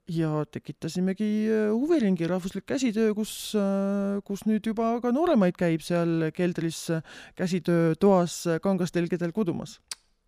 ja tekitasimegi huviringi rahvuslik käsitöö , kus , kus nüüd juba ka nooremaid käib seal keldris käsitöötoas kangastelgedel kudumas